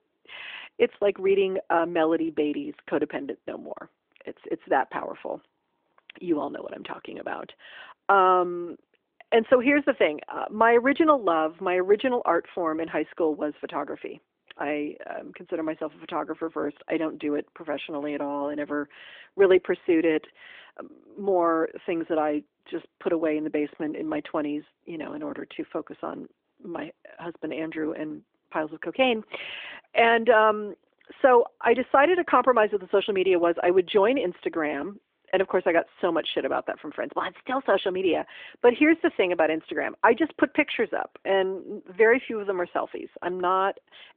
it's like reading uh, melody beatty's codependent no more it's it's that powerful you all know what i'm talking about um and so here's the thing uh, my original love my original art form in high school was photography i um, consider myself a photographer first i don't do it professionally at all i never really pursued it um, more things that i just put away in the basement in my 20s you know in order to focus on my husband andrew and piles of cocaine and um, so i decided a compromise with the social media was i would join instagram and of course, I got so much shit about that from friends. Well, it's still social media. But here's the thing about Instagram. I just put pictures up, and very few of them are selfies. I'm not,